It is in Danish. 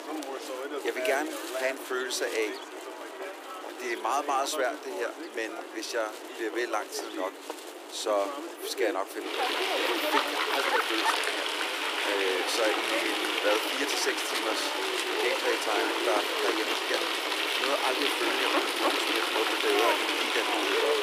jeg vil gerne have en følelse af, det er meget, meget svært det her, men hvis jeg bliver ved lang tid nok, så skal jeg nok finde ud af det. Yeah. Det fik jeg aldrig følelsen af her. Uh, så i min 4-6 timers gameplay time, der nåede jeg, jeg, jeg aldrig at føle, at jeg på nogen som helst måde blev bedre, end lige da jeg det op.